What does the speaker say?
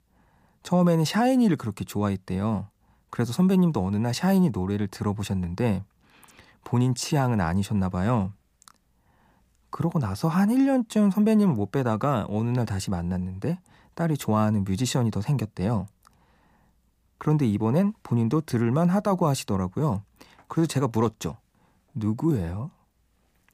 처음에는 샤이니를 그렇게 좋아했대요. 그래서 선배님도 어느 날 샤이니 노래를 들어보셨는데 본인 취향은 아니셨나 봐요. 그러고 나서 한 1년쯤 선배님 못 빼다가 어느 날 다시 만났는데 딸이 좋아하는 뮤지션이 더 생겼대요. 그런데 이번엔 본인도 들을만 하다고 하시더라고요. 그래서 제가 물었죠. 누구예요?